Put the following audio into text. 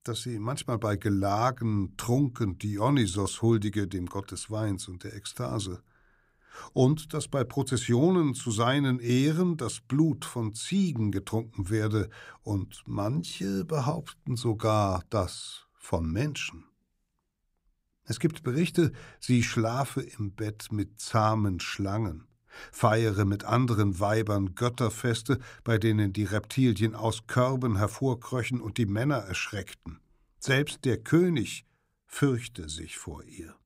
dass sie manchmal bei Gelagen trunken Dionysos huldige, dem Gott des Weins und der Ekstase. Und dass bei Prozessionen zu seinen Ehren das Blut von Ziegen getrunken werde, und manche behaupten sogar, dass von Menschen. Es gibt Berichte, sie schlafe im Bett mit zahmen Schlangen, feiere mit anderen Weibern Götterfeste, bei denen die Reptilien aus Körben hervorkröchen und die Männer erschreckten. Selbst der König fürchte sich vor ihr.